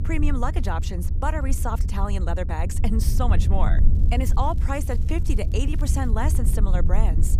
premium luggage options, buttery soft Italian leather bags, and so much more. And it's all priced at 50 to 80% less than similar brands.